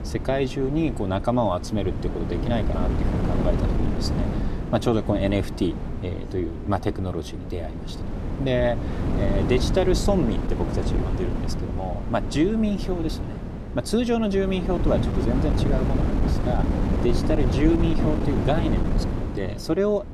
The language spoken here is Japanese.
世界中にこう仲間を集めるってことできないかなっていうふうに考えたときにですね、まあちょうどこの NFT という、まあテクノロジーに出会いました。で、えー、デジタル村民って僕たちは呼んでるんですけども、まあ住民票でしたね。まあ通常の住民票とはちょっと全然違うものなんですが、デジタル住民票という概念を作って、それを